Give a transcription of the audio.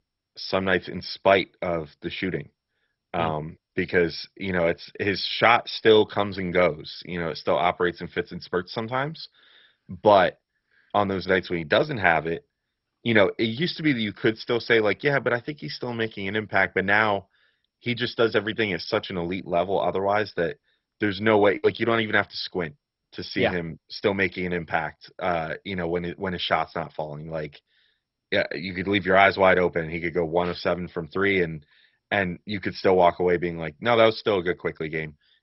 some nights in spite of the shooting. Yeah. Um, because, you know, it's his shot still comes and goes. You know, it still operates and fits and spurts sometimes. But on those nights when he doesn't have it, you know, it used to be that you could still say, like, yeah, but I think he's still making an impact. But now he just does everything at such an elite level otherwise that there's no way, like, you don't even have to squint to see yeah. him still making an impact, uh, you know, when it, when his shot's not falling. Like, yeah, you could leave your eyes wide open. He could go one of seven from three and and you could still walk away being like, no, that was still a good quickly game.